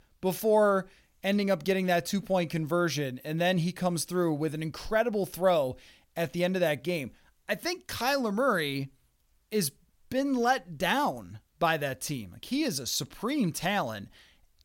before. Ending up getting that two point conversion, and then he comes through with an incredible throw at the end of that game. I think Kyler Murray has been let down by that team. Like he is a supreme talent,